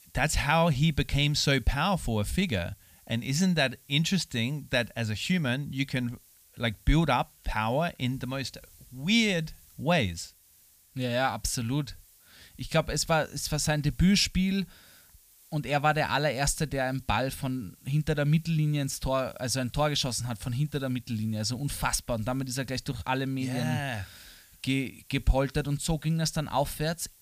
that's how he became so powerful a figure. And isn't that interesting that as a human you can like build up power in the most weird ways. Ja, yeah, ja, yeah, absolut. Ich glaube, es war es war sein Debütspiel und er war der allererste, der einen Ball von hinter der Mittellinie ins Tor, also ein Tor geschossen hat von hinter der Mittellinie, also unfassbar und damit ist er gleich durch alle Medien yeah. ge- gepoltert und so ging das dann aufwärts.